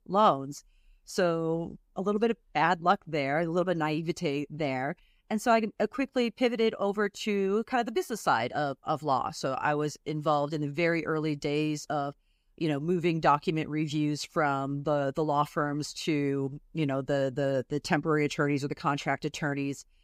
loans. So, a little bit of bad luck there, a little bit of naivete there. And so, I quickly pivoted over to kind of the business side of, of law. So, I was involved in the very early days of you know, moving document reviews from the the law firms to you know the, the the temporary attorneys or the contract attorneys,